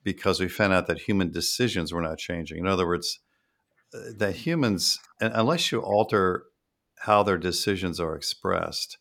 because we found out that human decisions were not changing. In other words, that humans, unless you alter how their decisions are expressed,